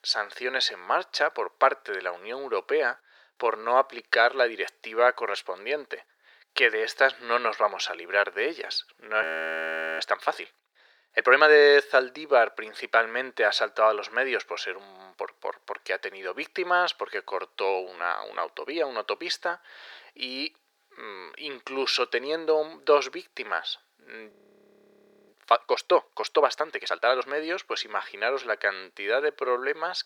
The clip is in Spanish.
sanciones en marcha por parte de la Unión Europea por no aplicar la directiva correspondiente, que de estas no nos vamos a librar de ellas. No es tan fácil. El problema de Zaldívar principalmente ha saltado a los medios pues, un, por, por, porque ha tenido víctimas, porque cortó una, una autovía, una autopista, y incluso teniendo dos víctimas, costó, costó bastante que saltara a los medios, pues imaginaros la cantidad de problemas